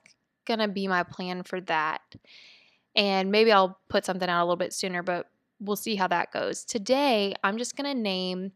going to be my plan for that. And maybe I'll put something out a little bit sooner, but we'll see how that goes. Today, I'm just going to name